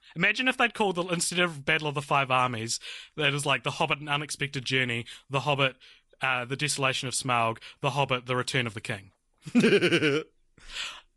imagine if they'd called the instead of battle of the five armies that is like the hobbit and unexpected journey the hobbit uh the desolation of Smaug, the hobbit the return of the king